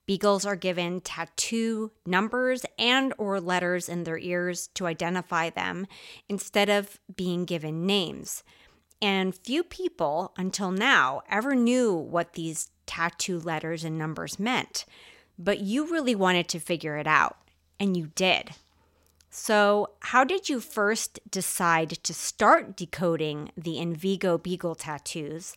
beagles are given tattoo numbers and or letters in their ears to identify them instead of being given names and few people until now ever knew what these tattoo letters and numbers meant. But you really wanted to figure it out, and you did. So, how did you first decide to start decoding the InVigo Beagle tattoos?